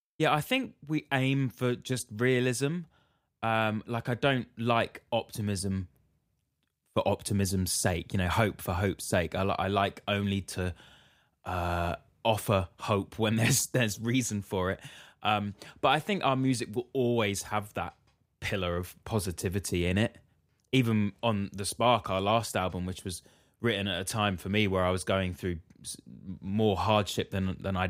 Yeah, I think we aim for just realism. Like I don't like optimism for optimism's sake, you know. Hope for hope's sake. I I like only to uh, offer hope when there's there's reason for it. Um, But I think our music will always have that pillar of positivity in it, even on the Spark, our last album, which was written at a time for me where I was going through more hardship than than